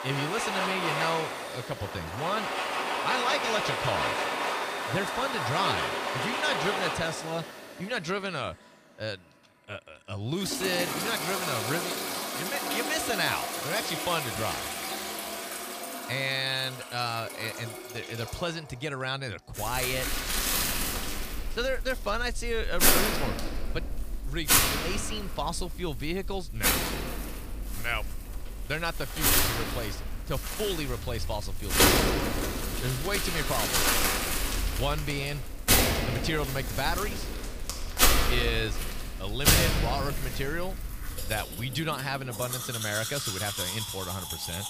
if you listen to me, you know a couple of things. One, I like electric cars. They're fun to drive. If you've not driven a Tesla, you've not driven a a, a, a Lucid, you've not driven a Rivian, you're you're missing out. They're actually fun to drive. And uh and they're, they're pleasant to get around in. They're quiet. So they're they're fun. I see a, a, a reason for. them. But replacing fossil fuel vehicles? No. No. They're not the future to replace to fully replace fossil fuel vehicles. There's way too many problems. One being the material to make the batteries is a limited raw earth material that we do not have in abundance in America, so we'd have to import